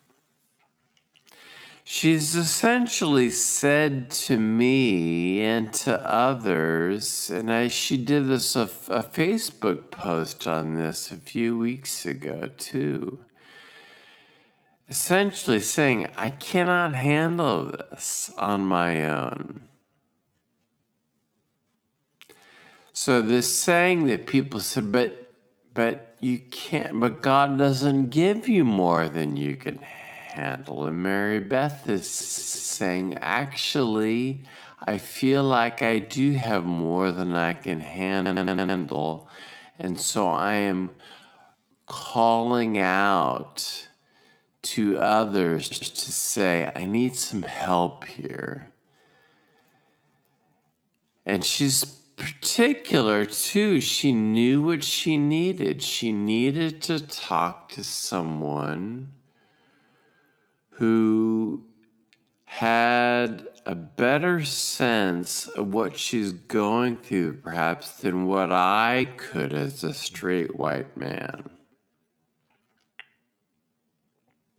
She's essentially said to me and to others and I, she did this a, a Facebook post on this a few weeks ago too essentially saying I cannot handle this on my own. So this saying that people said but but you can't but God doesn't give you more than you can handle and Mary Beth is saying actually I feel like I do have more than I can handle and so I am calling out to others to say I need some help here. And she's particular too she knew what she needed she needed to talk to someone. Who had a better sense of what she's going through, perhaps, than what I could as a straight white man?